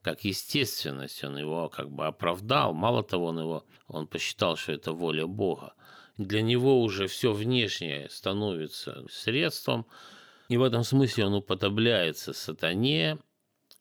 как естественность, он его как бы оправдал. Мало того, он его, он посчитал, что это воля Бога. Для него уже все внешнее становится средством. И в этом смысле он уподобляется сатане,